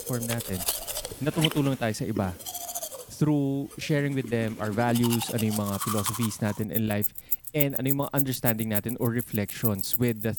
natin na tumutulong tayo sa iba through sharing with them our values, ano yung mga philosophies natin in life, and ano yung mga understanding natin or reflections with the